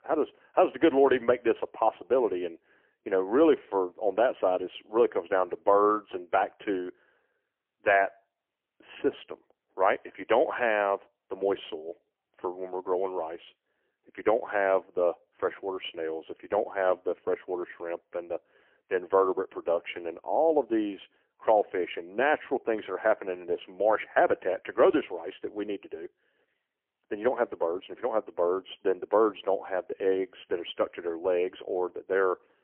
how does how does the good lord even make this a possibility and you know really for on that side, it really comes down to birds and back to that system, right? If you don't have the moist soil for when we're growing rice, if you don't have the freshwater snails, if you don't have the freshwater shrimp and the, the invertebrate production and all of these crawfish and natural things that are happening in this marsh habitat to grow this rice that we need to do, then you don't have the birds. And if you don't have the birds, then the birds don't have the eggs that are stuck to their legs or that they're.